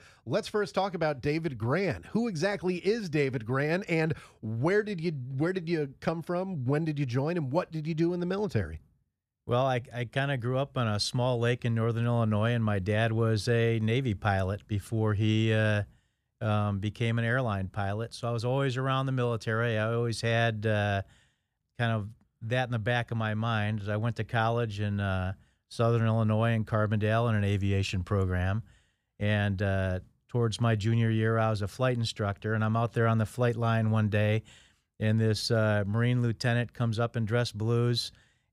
let's first talk about David Grant who exactly is David grand and where did you where did you come from when did you join and what did you do in the military well I, I kind of grew up on a small lake in Northern Illinois and my dad was a Navy pilot before he uh, um, became an airline pilot so I was always around the military I always had uh, Kind of that in the back of my mind. I went to college in uh, Southern Illinois in Carbondale in an aviation program, and uh, towards my junior year, I was a flight instructor. And I'm out there on the flight line one day, and this uh, Marine lieutenant comes up in dress blues,